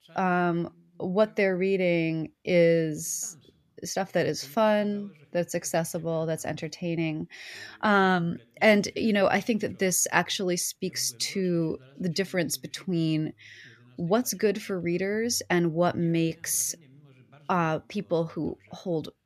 what they're reading is stuff that is fun, that's accessible, that's entertaining. Um, and, you know, I think that this actually speaks to the difference between what's good for readers and what makes. Uh, people who hold